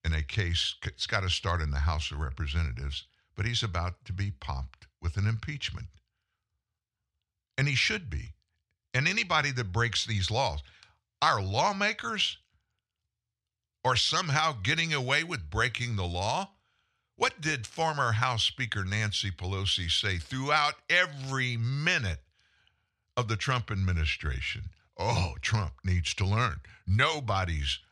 in a case, it's gotta start in the House of Representatives, but he's about to be popped with an impeachment. And he should be. And anybody that breaks these laws, our lawmakers are somehow getting away with breaking the law. What did former House Speaker Nancy Pelosi say throughout every minute of the Trump administration? Oh, Trump needs to learn. Nobody's